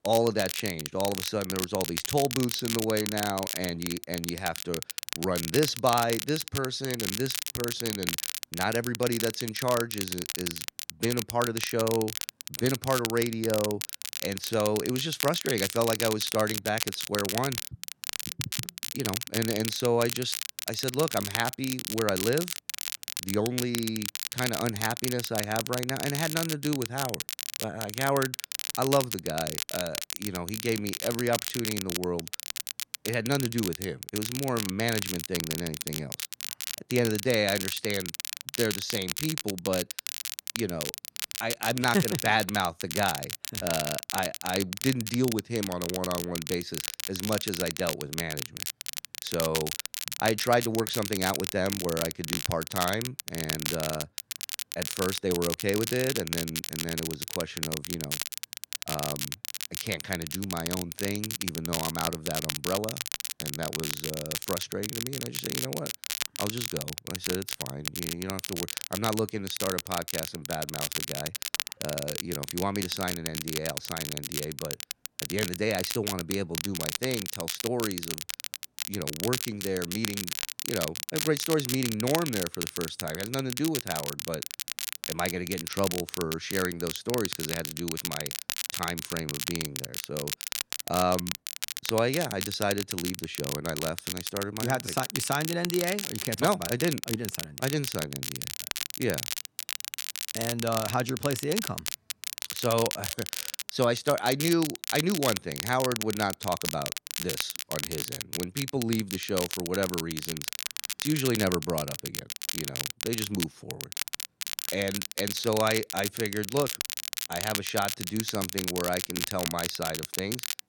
all of that changed. All of a sudden there was all these toll booths in the way now, and you and you have to run this by this person and this person and not everybody that's in charge has is, is been a part of the show, been a part of radio, and so it was just frustrating. I felt like I was starting back at square one, you know. And and so I just I said, look, I'm happy where I live. The only kind of unhappiness I have right now, and it had nothing to do with Howard. Like Howard, I love the guy. Uh, you know, he gave me every opportunity in the world. It had nothing to do with him. It was more of a management thing than anything else. At the end of the day, I understand they're the same people but you know I I'm not gonna badmouth the guy uh, I I didn't deal with him on a one-on-one basis as much as I dealt with management so I tried to work something out with them where I could do part-time and uh at first they were okay with it and then and then it was a question of you know um I can't kind of do my own thing even though I'm out of that umbrella and that was uh frustrating to me and I just said, you know what i'll just go i said it's fine you, you don't have to worry i'm not looking to start a podcast and badmouth a guy uh, you know if you want me to sign an nda i'll sign an nda but at the end of the day i still want to be able to do my thing tell stories of you know working there meeting you know I have great stories meeting norm there for the first time it has nothing to do with howard but am i going to get in trouble for sharing those stories because it had to do with my time frame of being there so um, so I, yeah I decided to leave the show and I left and I started my. You had to si- You signed an NDA, or you can't talk no, about it. I didn't. It? Oh, you didn't sign an NDA. I didn't sign an NDA. Right. Yeah. And uh, how'd you replace the income? So, uh, so I start. I knew. I knew one thing. Howard would not talk about this on his end. When people leave the show for whatever reasons, it's usually never brought up again. You know, they just move forward. And and so I I figured, look, I have a shot to do something where I can tell my side of things.